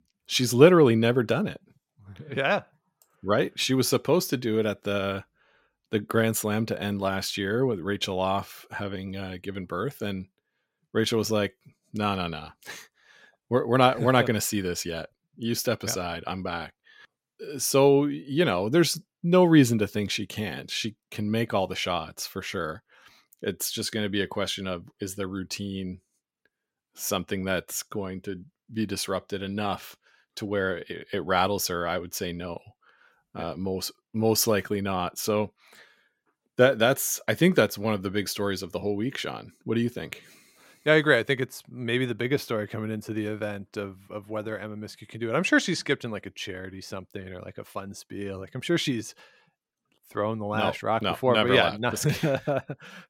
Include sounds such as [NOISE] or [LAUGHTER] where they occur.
she's literally never done it. Yeah. Right? She was supposed to do it at the, the Grand Slam to end last year with Rachel Off having uh, given birth. And Rachel was like, "No, no, no. We're we're not we're not [LAUGHS] going to see this yet. You step aside, yeah. I'm back." So, you know, there's no reason to think she can't. She can make all the shots for sure. It's just going to be a question of is the routine something that's going to be disrupted enough to where it, it rattles her? I would say no. Uh yeah. most most likely not. So that that's I think that's one of the big stories of the whole week, Sean. What do you think? Yeah, I agree. I think it's maybe the biggest story coming into the event of of whether Emma Miski can do it. I'm sure she skipped in like a charity something or like a fun spiel. Like I'm sure she's thrown the last no, rock no, before, but yeah, laugh. not,